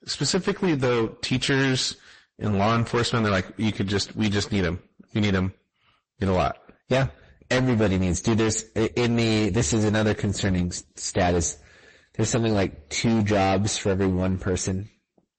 Specifically though, teachers and law enforcement—they're like, you could just—we just need them. We need them. We need a lot. Yeah. Everybody needs. Dude, there's in the, this is another concerning status. There's something like two jobs for every one person.